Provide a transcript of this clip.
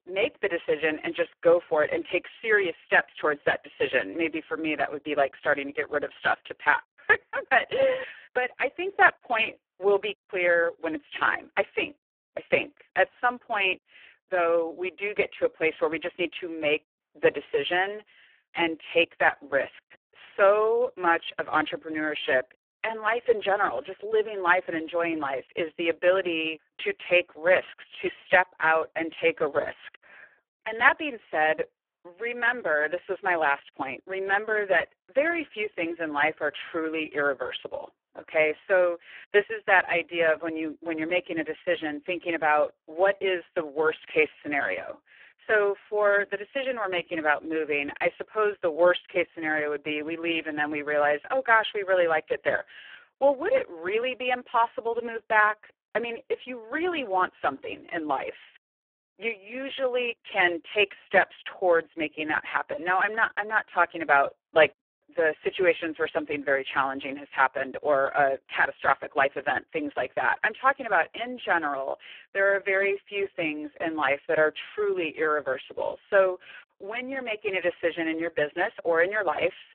make the decision and just go for it and take serious steps towards that decision. Maybe for me that would be like starting to get rid of stuff to pack. but, but I think that point will be clear when it's time. I think. I think at some point, though, we do get to a place where we just need to make the decision and take that risk. So much of entrepreneurship and life in general, just living life and enjoying life, is the ability to take risks, to step out and take a risk. And that being said, remember, this was my last point, remember that very few things in life are truly irreversible. Okay so this is that idea of when you when you're making a decision thinking about what is the worst case scenario. So for the decision we're making about moving, I suppose the worst case scenario would be we leave and then we realize, "Oh gosh, we really liked it there." Well, would it really be impossible to move back? I mean, if you really want something in life, you usually can take steps towards making that happen. Now, I'm not I'm not talking about like The situations where something very challenging has happened or a catastrophic life event, things like that. I'm talking about in general, there are very few things in life that are truly irreversible. So when you're making a decision in your business or in your life,